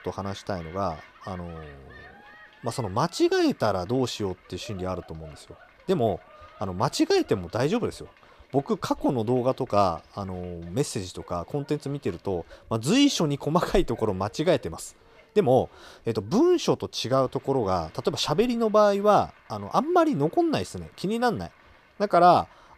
と話したいのが、あのーまあ、その間違えたらどうしようっていう心理あると思うんですよ。でもあの間違えても大丈夫ですよ。僕過去の動画とか、あのー、メッセージとかコンテンツ見てると、まあ、随所に細かいところ間違えてます。でも、えー、と文章と違うところが、例えば喋りの場合はあ,のあんまり残んないですね。気になんない。だから、